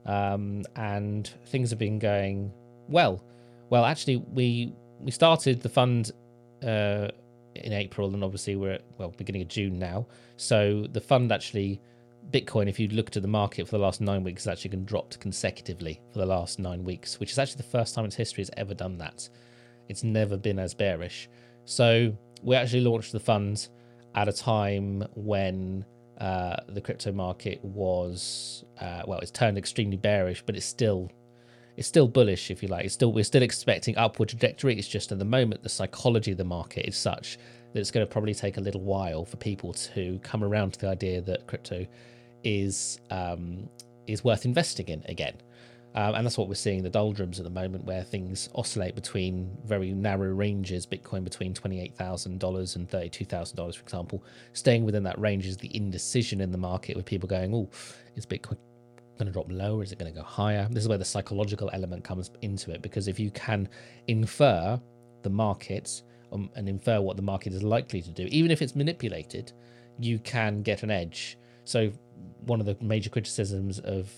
and things have been going well well actually we we started the fund uh, in April and obviously we're at well beginning of June now so the fund actually Bitcoin if you look at the market for the last nine weeks has actually been dropped consecutively for the last nine weeks which is actually the first time its history has ever done that it's never been as bearish so we actually launched the fund at a time when uh, the crypto market was uh, well it's turned extremely bearish but it's still it's still bullish, if you like. It's still we're still expecting upward trajectory. It's just at the moment the psychology of the market is such that it's going to probably take a little while for people to come around to the idea that crypto is um, is worth investing in again. Um, and that's what we're seeing in the doldrums at the moment, where things oscillate between very narrow ranges. Bitcoin between twenty eight thousand dollars and thirty two thousand dollars, for example, staying within that range is the indecision in the market, with people going, "Oh, it's Bitcoin." Going to drop lower? Is it going to go higher? This is where the psychological element comes into it because if you can infer the markets um, and infer what the market is likely to do, even if it's manipulated, you can get an edge. So, one of the major criticisms of